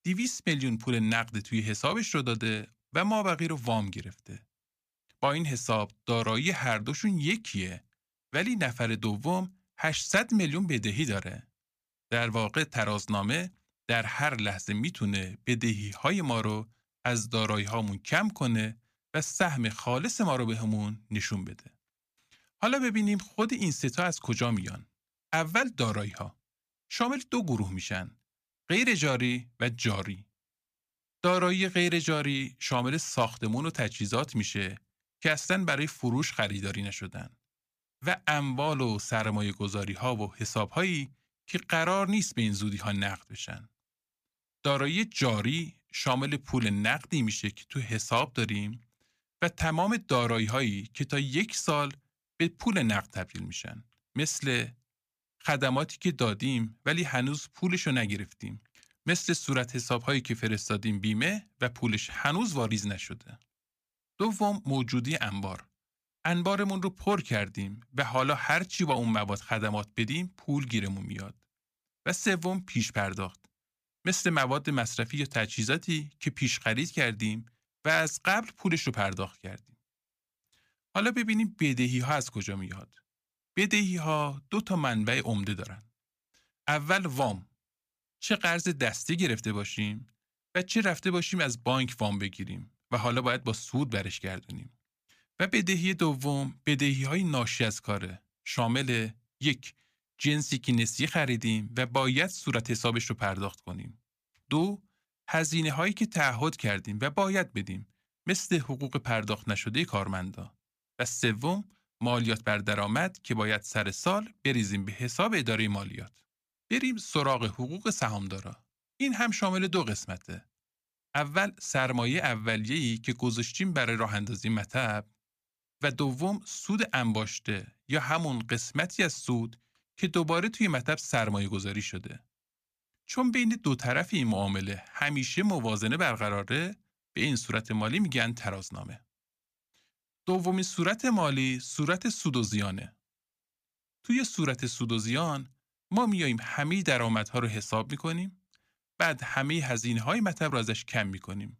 200 میلیون پول نقد توی حسابش رو داده و ما بقیه رو وام گرفته. با این حساب دارایی هر دوشون یکیه ولی نفر دوم 800 میلیون بدهی داره. در واقع ترازنامه در هر لحظه میتونه بدهی های ما رو از دارایی هامون کم کنه و سهم خالص ما رو به همون نشون بده. حالا ببینیم خود این ستا از کجا میان. اول دارایی ها شامل دو گروه میشن غیر جاری و جاری دارایی غیر جاری شامل ساختمون و تجهیزات میشه که اصلا برای فروش خریداری نشدن و اموال و سرمایه گذاری ها و حساب هایی که قرار نیست به این زودی ها نقد بشن دارایی جاری شامل پول نقدی میشه که تو حساب داریم و تمام دارایی هایی که تا یک سال به پول نقد تبدیل میشن مثل خدماتی که دادیم ولی هنوز پولش رو نگرفتیم مثل صورت حساب هایی که فرستادیم بیمه و پولش هنوز واریز نشده دوم موجودی انبار انبارمون رو پر کردیم و حالا هر چی با اون مواد خدمات بدیم پول گیرمون میاد و سوم پیش پرداخت مثل مواد مصرفی یا تجهیزاتی که پیش خرید کردیم و از قبل پولش رو پرداخت کردیم. حالا ببینیم بدهی ها از کجا میاد. بدهی ها دو تا منبع عمده دارن. اول وام. چه قرض دستی گرفته باشیم و چه رفته باشیم از بانک وام بگیریم و حالا باید با سود برش گردانیم. و بدهی دوم بدهی های ناشی از کاره. شامل یک جنسی که نسی خریدیم و باید صورت حسابش رو پرداخت کنیم. دو هزینه هایی که تعهد کردیم و باید بدیم مثل حقوق پرداخت نشده کارمندا و سوم مالیات بر درآمد که باید سر سال بریزیم به حساب اداره مالیات. بریم سراغ حقوق سهامدارا. این هم شامل دو قسمته. اول سرمایه اولیه‌ای که گذاشتیم برای راه اندازی مطب و دوم سود انباشته یا همون قسمتی از سود که دوباره توی مطب سرمایه گذاری شده. چون بین دو طرف این معامله همیشه موازنه برقراره به این صورت مالی میگن ترازنامه. دومی صورت مالی صورت سود و زیانه. توی صورت سود و زیان ما میاییم همه درآمدها رو حساب میکنیم بعد همه هزینه های مطب را ازش کم میکنیم